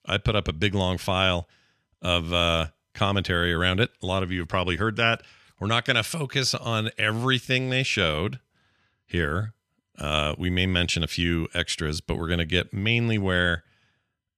I put up a big long file of uh, commentary around it. A lot of you have probably heard that. We're not going to focus on everything they showed here. Uh, we may mention a few extras, but we're going to get mainly where.